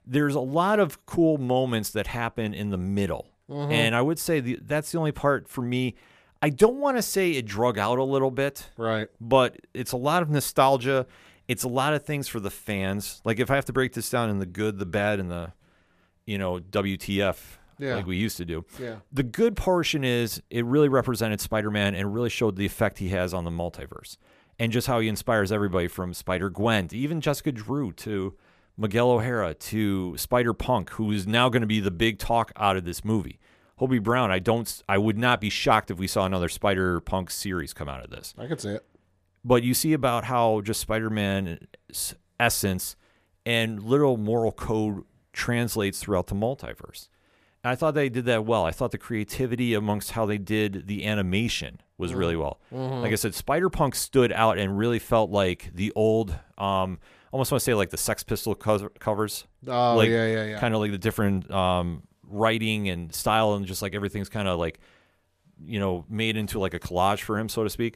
there's a lot of cool moments that happen in the middle. Mm-hmm. And I would say the, that's the only part for me. I don't want to say it drug out a little bit. Right. But it's a lot of nostalgia. It's a lot of things for the fans. Like if I have to break this down in the good, the bad, and the... You know, WTF? Yeah. Like we used to do. Yeah. The good portion is it really represented Spider-Man and really showed the effect he has on the multiverse and just how he inspires everybody from Spider-Gwen, to even Jessica Drew to Miguel O'Hara to Spider-Punk, who is now going to be the big talk out of this movie. Hobie Brown. I don't. I would not be shocked if we saw another Spider-Punk series come out of this. I could see it. But you see about how just spider mans essence and literal moral code. Translates throughout the multiverse. And I thought they did that well. I thought the creativity amongst how they did the animation was mm. really well. Mm-hmm. Like I said, Spider Punk stood out and really felt like the old. Um, I almost want to say like the Sex Pistol co- covers. Oh like, yeah, yeah, yeah. Kind of like the different um, writing and style and just like everything's kind of like you know made into like a collage for him, so to speak.